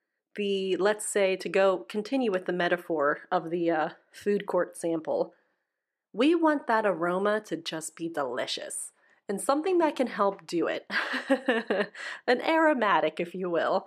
the let's say to go continue with the metaphor of the uh, food court sample, we want that aroma to just be delicious, and something that can help do it, an aromatic, if you will,